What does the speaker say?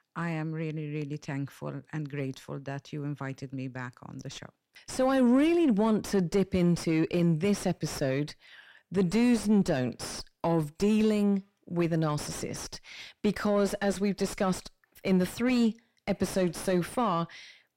I am really, really thankful and grateful that you invited me back on the show. So, I really want to dip into in this episode the do's and don'ts of dealing with a narcissist. Because, as we've discussed in the three episodes so far,